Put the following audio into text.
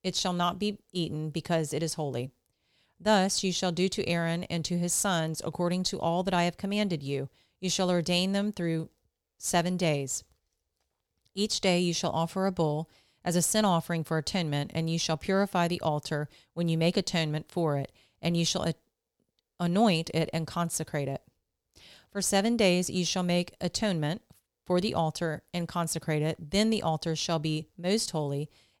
it shall not be eaten because it is holy thus you shall do to Aaron and to his sons according to all that I have commanded you you shall ordain them through 7 days each day you shall offer a bull as a sin offering for atonement and you shall purify the altar when you make atonement for it and you shall at- anoint it and consecrate it for 7 days you shall make atonement for the altar and consecrate it then the altar shall be most holy